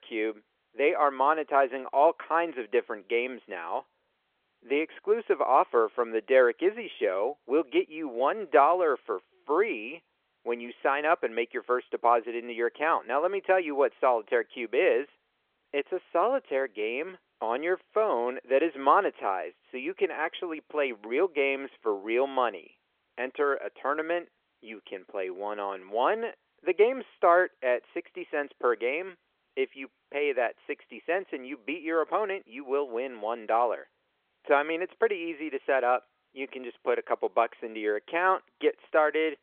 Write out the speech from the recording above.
Cube, they are monetizing all kinds of different games now. The exclusive offer from the Derek Izzy Show will get you $1 for free when you sign up and make your first deposit into your account. Now, let me tell you what Solitaire Cube is it's a solitaire game on your phone that is monetized, so you can actually play real games for real money. Enter a tournament, you can play one on one. The games start at 60 cents per game. If you pay that 60 cents and you beat your opponent, you will win $1. So I mean it's pretty easy to set up. You can just put a couple bucks into your account, get started,